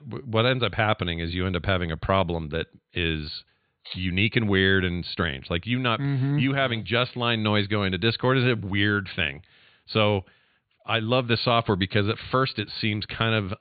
What ends up happening is you end up having a problem that is unique and weird and strange. Like you not mm-hmm. you having just line noise going to Discord is a weird thing. So, I love this software because at first it seems kind of.